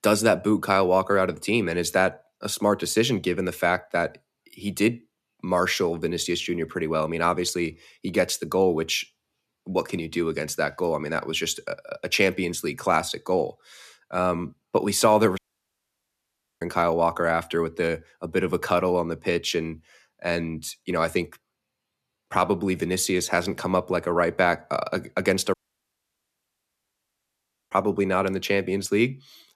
does that boot Kyle Walker out of the team? And is that a smart decision given the fact that he did marshal Vinicius Jr. pretty well? I mean, obviously, he gets the goal, which what can you do against that goal? I mean, that was just a, a Champions League classic goal. Um, but we saw the respect Junior and Kyle Walker after, with the, a bit of a cuddle on the pitch, and and you know, I think probably Vinicius hasn't come up like a right back uh, against a Probably not in the Champions League.